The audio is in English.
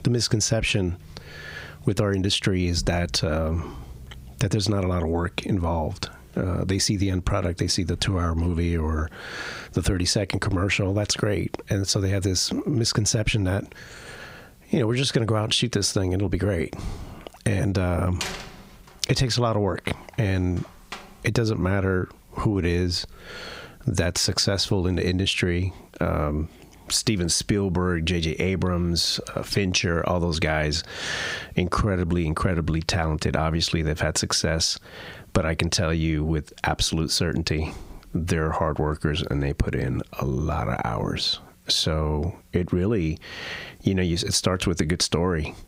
the misconception with our industry is that um uh, that there's not a lot of work involved. Uh they see the end product, they see the two hour movie or the thirty second commercial. That's great. And so they have this misconception that, you know, we're just gonna go out and shoot this thing and it'll be great. And um uh, it takes a lot of work and it doesn't matter who it is that's successful in the industry. Um Steven Spielberg, J.J Abrams, uh, Fincher, all those guys, incredibly, incredibly talented. Obviously, they've had success. But I can tell you with absolute certainty, they're hard workers and they put in a lot of hours. So it really, you know, you, it starts with a good story,